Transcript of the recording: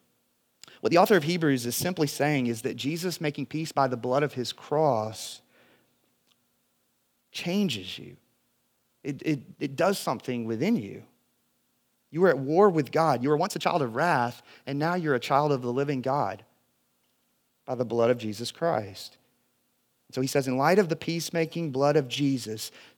what the author of Hebrews is simply saying is that Jesus making peace by the blood of his cross changes you, it, it, it does something within you. You were at war with God. You were once a child of wrath, and now you're a child of the living God by the blood of Jesus Christ. So he says, in light of the peacemaking blood of Jesus,